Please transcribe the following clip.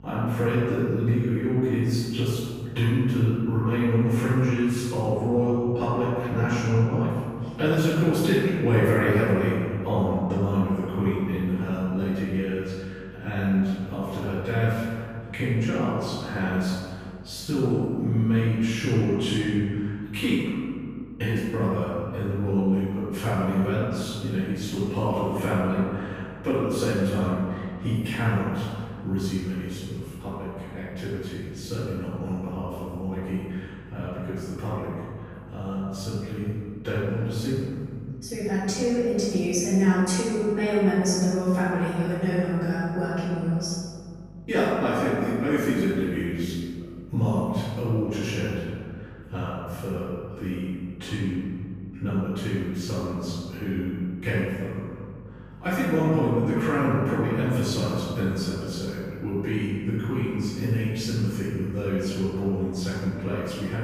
I'm afraid that the Duke of York is just. Doomed to remain on the fringes of royal public national life. And this, of course, did weigh very heavily on the mind of the Queen in her later years. And after her death, King Charles has still made sure to keep his brother in the royal loop at family events. You know, he's still part of the family. But at the same time, he cannot resume any sort of public activity, certainly not on behalf of the monarchy, uh, because the public uh, simply don't want to see him. So we've had two interviews and now two male members of the royal family who are no longer working royals. Yeah, I think the, both these interviews marked a watershed uh, for the two number two sons who gave them. I think one point that the Crown would probably emphasize in this episode would be the Queen's innate sympathy with those who are born in second place. We have